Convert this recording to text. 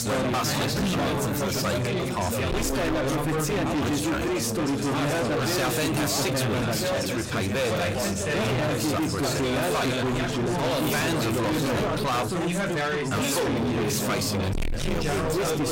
went bust yesterday for the sake of half a million pounds. Loose change. Southend have six weeks to repay their debts or they could suffer a similar fate. Fans have lost their club and football is facing a nuclear winter.